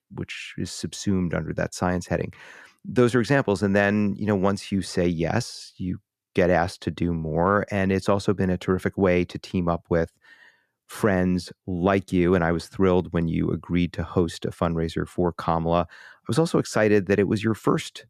which is subsumed under that science heading. Those are examples and then, you know, once you say yes, you get asked to do more and it's also been a terrific way to team up with friends like you and I was thrilled when you agreed to host a fundraiser for Kamala. I was also excited that it was your first